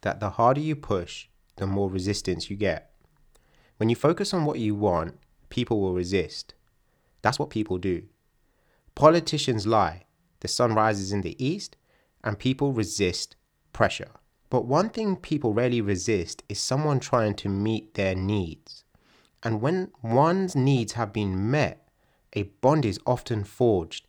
that the harder you push, the more resistance you get? when you focus on what you want, people will resist. that's what people do. politicians lie. the sun rises in the east. and people resist. Pressure. But one thing people rarely resist is someone trying to meet their needs. And when one's needs have been met, a bond is often forged